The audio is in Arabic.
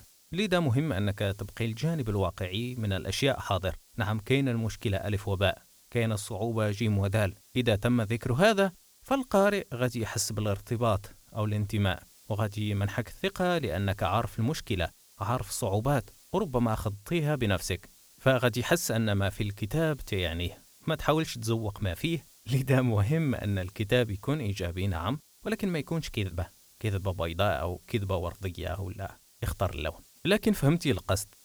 لذا مهم انك تبقي الجانب الواقعي من الاشياء حاضر نعم كاين المشكله الف وباء كاين الصعوبه جيم ودال اذا تم ذكر هذا فالقارئ غادي يحس بالارتباط او الانتماء وغادي يمنحك الثقه لانك عارف المشكله عارف الصعوبات وربما خضتيها بنفسك فغادي يحس ان ما في الكتاب تيعنيه تي ما تحاولش تزوق ما فيه لذا مهم ان الكتاب يكون ايجابي نعم ولكن ما يكونش كذبه كذبه بيضاء او كذبه ورديه او لا اختر اللون لكن فهمتي القصد